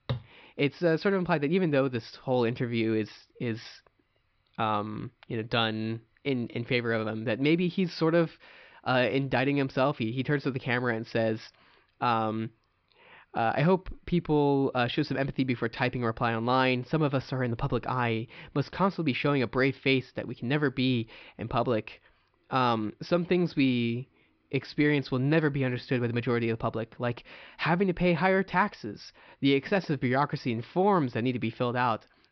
it's uh, sort of implied that even though this whole interview is is. Um, you know, done in in favor of him. That maybe he's sort of uh, indicting himself. He he turns to the camera and says, um, uh, "I hope people uh, show some empathy before typing a reply online. Some of us are in the public eye, must constantly be showing a brave face that we can never be in public. Um, some things we experience will never be understood by the majority of the public, like having to pay higher taxes, the excessive bureaucracy, and forms that need to be filled out."